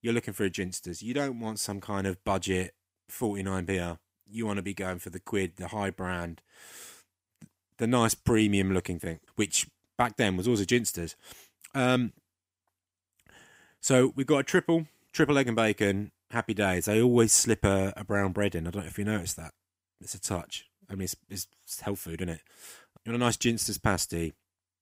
you're looking for a ginster's. You don't want some kind of budget 49 beer. You want to be going for the quid, the high brand, the nice premium looking thing, which back then was always a ginster's. Um, so we've got a triple, triple egg and bacon. Happy days. I always slip a, a brown bread in. I don't know if you noticed that. It's a touch. I mean, it's, it's health food, isn't it? You want a nice ginster's pasty.